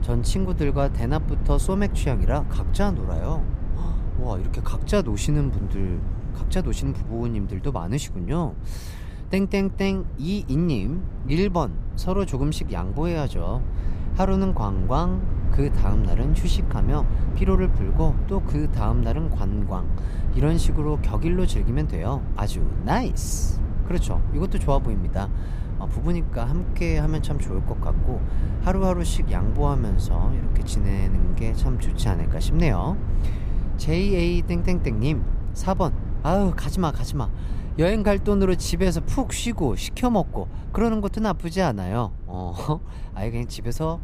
전 친구들과 대낮부터 소맥 취향이라 각자 놀아요. 와 이렇게 각자 노시는 분들, 각자 노시는 부부님들도 많으시군요. 땡땡땡 이이님 1번 서로 조금씩 양보해야죠. 하루는 관광, 그 다음 날은 휴식하며 피로를 풀고 또그 다음 날은 관광. 이런 식으로 격일로 즐기면 돼요. 아주 나이스! Nice. 그렇죠. 이것도 좋아 보입니다. 어 부부니까 함께 하면 참 좋을 것 같고 하루하루씩 양보하면서 이렇게 지내는 게참 좋지 않을까 싶네요. JA <JA002> 땡땡땡 님 4번. 아우, 가지 마 가지 마. 여행 갈 돈으로 집에서 푹 쉬고 시켜 먹고 그러는 것도 나쁘지 않아요. 어? 아예 그냥 집에서